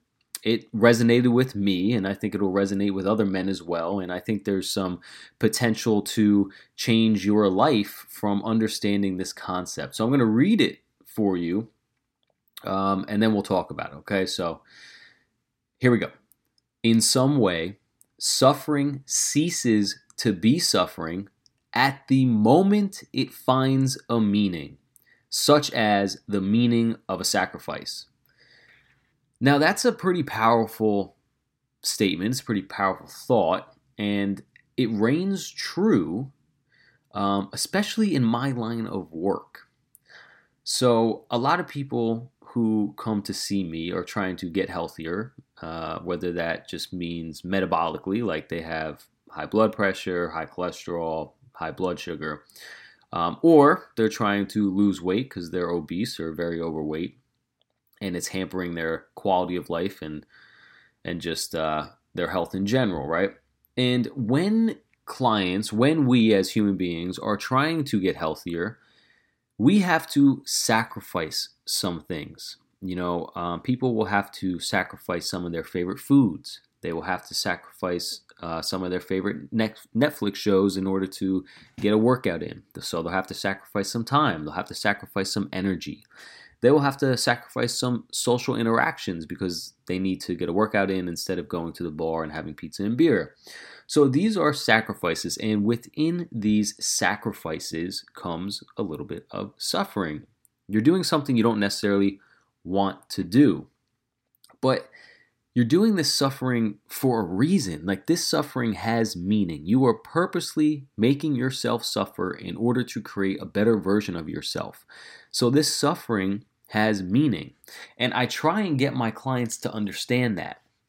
it resonated with me, and I think it will resonate with other men as well. And I think there's some potential to change your life from understanding this concept. So I'm going to read it for you, um, and then we'll talk about it. Okay, so here we go. In some way, suffering ceases to be suffering at the moment it finds a meaning, such as the meaning of a sacrifice. Now, that's a pretty powerful statement. It's a pretty powerful thought, and it reigns true, um, especially in my line of work. So, a lot of people who come to see me are trying to get healthier, uh, whether that just means metabolically, like they have high blood pressure, high cholesterol, high blood sugar, um, or they're trying to lose weight because they're obese or very overweight. And it's hampering their quality of life and and just uh, their health in general, right? And when clients, when we as human beings are trying to get healthier, we have to sacrifice some things. You know, um, people will have to sacrifice some of their favorite foods. They will have to sacrifice uh, some of their favorite Netflix shows in order to get a workout in. So they'll have to sacrifice some time. They'll have to sacrifice some energy they will have to sacrifice some social interactions because they need to get a workout in instead of going to the bar and having pizza and beer so these are sacrifices and within these sacrifices comes a little bit of suffering you're doing something you don't necessarily want to do but you're doing this suffering for a reason like this suffering has meaning you are purposely making yourself suffer in order to create a better version of yourself so this suffering has meaning and i try and get my clients to understand that